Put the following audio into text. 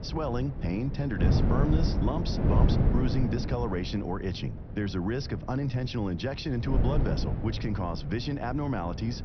swelling, pain, tenderness, firmness, lumps, bumps, bruising, discoloration or itching. There's a risk of unintentional injection into a blood vessel, which can cause vision abnormalities,